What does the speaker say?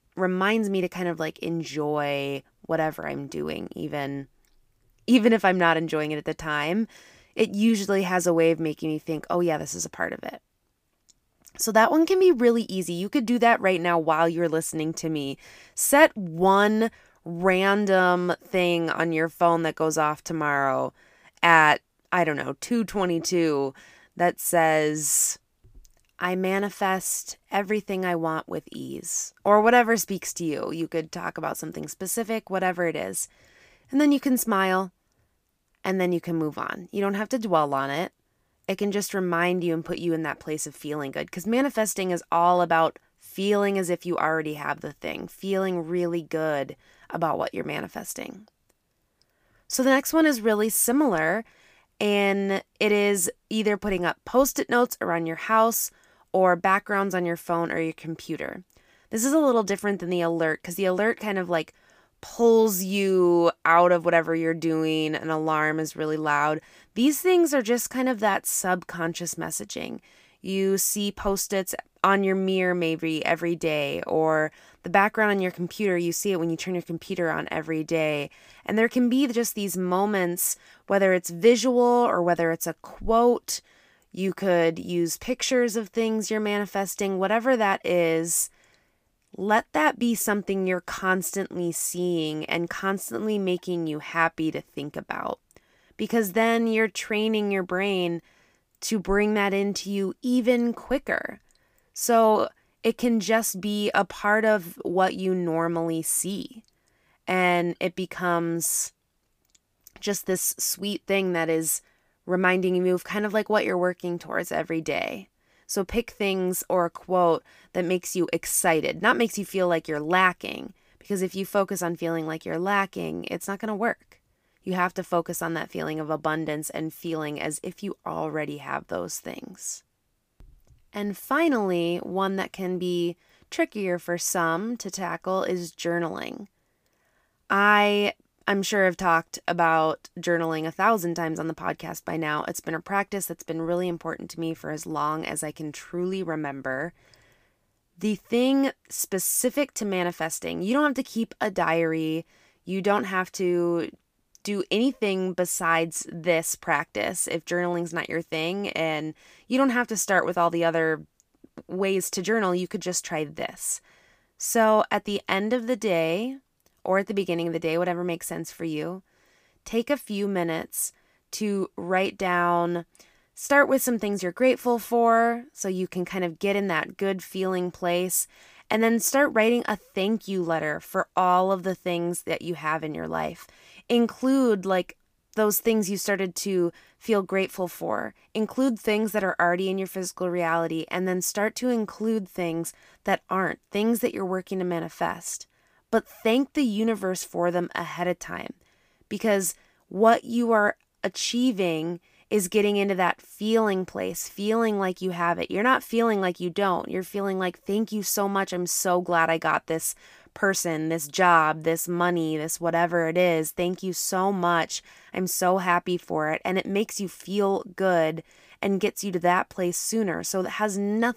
reminds me to kind of like enjoy whatever i'm doing even even if i'm not enjoying it at the time it usually has a way of making me think oh yeah this is a part of it so that one can be really easy you could do that right now while you're listening to me set one random thing on your phone that goes off tomorrow at I don't know 2:22 that says I manifest everything I want with ease or whatever speaks to you you could talk about something specific whatever it is and then you can smile and then you can move on you don't have to dwell on it it can just remind you and put you in that place of feeling good cuz manifesting is all about feeling as if you already have the thing feeling really good about what you're manifesting. So, the next one is really similar, and it is either putting up post it notes around your house or backgrounds on your phone or your computer. This is a little different than the alert because the alert kind of like pulls you out of whatever you're doing. An alarm is really loud. These things are just kind of that subconscious messaging. You see post its on your mirror, maybe every day, or the background on your computer. You see it when you turn your computer on every day. And there can be just these moments, whether it's visual or whether it's a quote. You could use pictures of things you're manifesting, whatever that is. Let that be something you're constantly seeing and constantly making you happy to think about because then you're training your brain. To bring that into you even quicker. So it can just be a part of what you normally see. And it becomes just this sweet thing that is reminding you of kind of like what you're working towards every day. So pick things or a quote that makes you excited, not makes you feel like you're lacking, because if you focus on feeling like you're lacking, it's not gonna work you have to focus on that feeling of abundance and feeling as if you already have those things. And finally, one that can be trickier for some to tackle is journaling. I I'm sure I've talked about journaling a thousand times on the podcast by now. It's been a practice that's been really important to me for as long as I can truly remember. The thing specific to manifesting, you don't have to keep a diary. You don't have to do anything besides this practice. If journaling's not your thing and you don't have to start with all the other ways to journal, you could just try this. So, at the end of the day or at the beginning of the day, whatever makes sense for you, take a few minutes to write down start with some things you're grateful for so you can kind of get in that good feeling place. And then start writing a thank you letter for all of the things that you have in your life. Include, like, those things you started to feel grateful for. Include things that are already in your physical reality. And then start to include things that aren't, things that you're working to manifest. But thank the universe for them ahead of time. Because what you are achieving. Is getting into that feeling place, feeling like you have it. You're not feeling like you don't. You're feeling like, thank you so much. I'm so glad I got this person, this job, this money, this whatever it is. Thank you so much. I'm so happy for it. And it makes you feel good and gets you to that place sooner. So it has